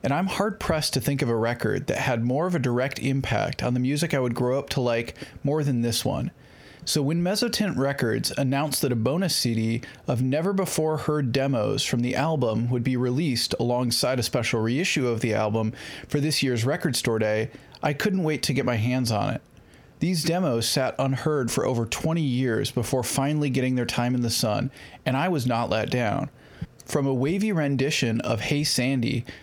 and I'm hard pressed to think of a record that had more of a direct impact on the music I would grow up to like more than this one. So when Mezzotint Records announced that a bonus CD of never before heard demos from the album would be released alongside a special reissue of the album for this year's Record Store Day, I couldn't wait to get my hands on it. These demos sat unheard for over 20 years before finally getting their time in the sun, and I was not let down. From a wavy rendition of Hey Sandy